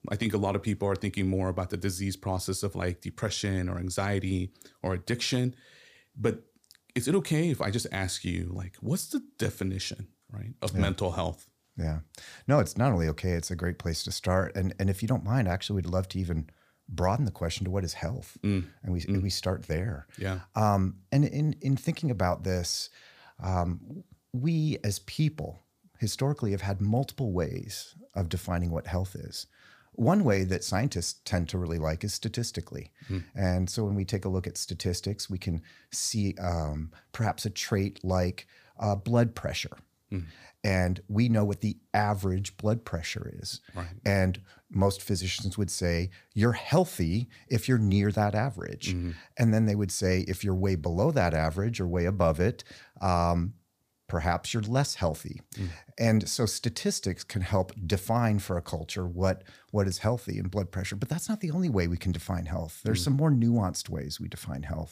Mm. I think a lot of people are thinking more about the disease process of like depression or anxiety or addiction. But is it okay if I just ask you like what's the definition, right, of yeah. mental health? Yeah. No, it's not only really okay, it's a great place to start and and if you don't mind actually we'd love to even Broaden the question to what is health? Mm. And, we, mm. and we start there. Yeah. Um, and in, in thinking about this, um, we as people historically have had multiple ways of defining what health is. One way that scientists tend to really like is statistically. Mm. And so when we take a look at statistics, we can see um, perhaps a trait like uh, blood pressure. Mm. And we know what the average blood pressure is. Right. And most physicians would say, you're healthy if you're near that average. Mm-hmm. And then they would say, if you're way below that average or way above it, um, perhaps you're less healthy. Mm. And so statistics can help define for a culture what, what is healthy in blood pressure. But that's not the only way we can define health. There's mm. some more nuanced ways we define